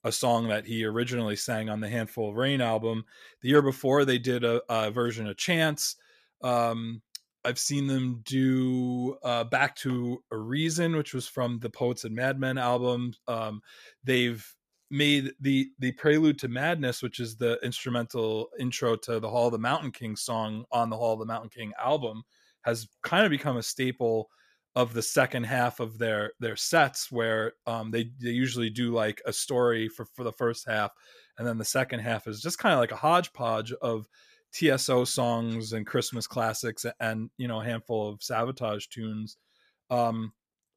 a song that he originally sang on the Handful of Rain album. The year before, they did a, a version of Chance. Um, I've seen them do uh, Back to a Reason, which was from the Poets and Madmen album. Um, they've made the the Prelude to Madness, which is the instrumental intro to the Hall of the Mountain King song on the Hall of the Mountain King album, has kind of become a staple of the second half of their their sets where um, they, they usually do like a story for, for the first half and then the second half is just kinda like a hodgepodge of TSO songs and Christmas classics and, and you know a handful of sabotage tunes. Um